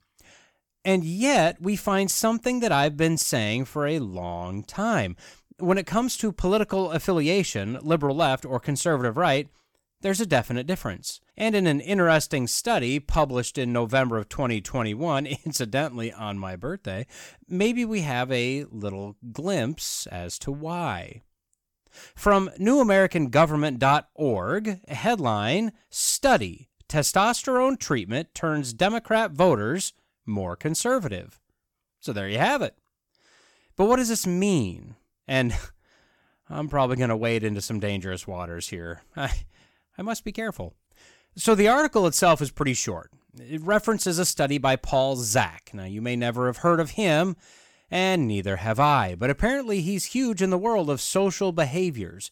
And yet, we find something that I've been saying for a long time. When it comes to political affiliation, liberal left or conservative right, there's a definite difference. And in an interesting study published in November of 2021, incidentally on my birthday, maybe we have a little glimpse as to why. From newamericangovernment.org, headline Study Testosterone Treatment Turns Democrat Voters More Conservative. So there you have it. But what does this mean? And I'm probably going to wade into some dangerous waters here. I. I must be careful. So, the article itself is pretty short. It references a study by Paul Zack. Now, you may never have heard of him, and neither have I, but apparently, he's huge in the world of social behaviors.